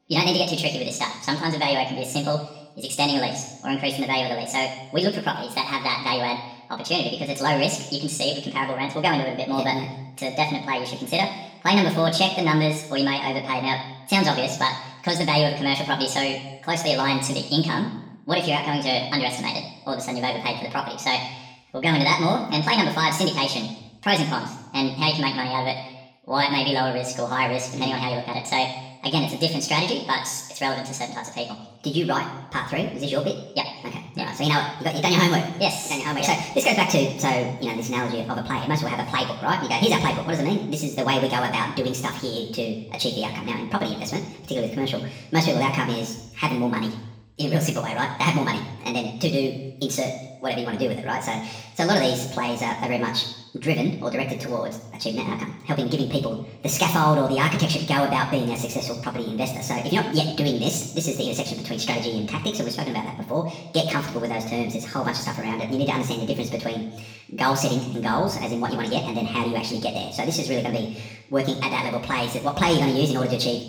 you don't need to get too tricky with this stuff sometimes a value add can be as simple as extending a lease or increasing the value of the lease so we look for properties that have that value add opportunity because it's low risk you can see it with comparable rents we'll go into it a bit more yeah, but it's yeah. a definite play you should consider play number four check the numbers or you may overpay now it sounds obvious but because the value of a commercial property is so closely aligned to the income, what if you're out going to underestimate it? All of a sudden you've overpaid for the property. So we'll go into that more. And play number five, syndication, pros and cons, and how you can make money out of it, why it may be lower risk or higher risk, depending mm-hmm. on how you look at it. So again, it's a different strategy, but it's relevant to certain types of people. Did you write part three? Is this your bit? Yep. Okay. Yeah. All right. So you know it. You have done your homework. Yes, you've done your homework. Yep. So this goes back to so you know this analogy of a play. Most people have a playbook, right? And you go, "Here's our playbook. What does it mean? This is the way we go about doing stuff here to achieve the outcome." Now, in property investment, particularly with the commercial, most people's outcome is having more money in a real simple way, right? They have more money, and then to do insert whatever you want to do with it, right? So, so a lot of these plays are, are very much. Driven or directed towards achieving that outcome, helping giving people the scaffold or the architecture to go about being a successful property investor. So, if you're not yet doing this, this is the intersection between strategy and tactics. And we've spoken about that before. Get comfortable with those terms. There's a whole bunch of stuff around it. You need to understand the difference between goal setting and goals, as in what you want to get, and then how do you actually get there. So, this is really going to be. Working at that level plays, what play are you going to use in order to achieve